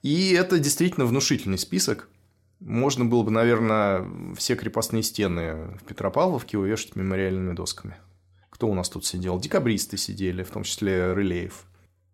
И это действительно внушительный список. Можно было бы, наверное, все крепостные стены в Петропавловке увешать мемориальными досками. Кто у нас тут сидел? Декабристы сидели, в том числе Рылеев,